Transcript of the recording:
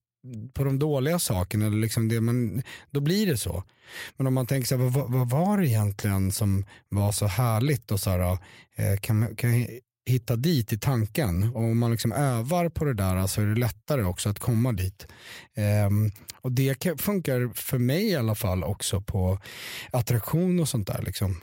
på de dåliga sakerna liksom det man, då blir det så. Men om man tänker så här, vad, vad var det egentligen som var så härligt och så här, eh, kan man kan hitta dit i tanken? Och om man liksom övar på det där så alltså, är det lättare också att komma dit. Eh, och det kan, funkar för mig i alla fall också på attraktion och sånt där. Liksom.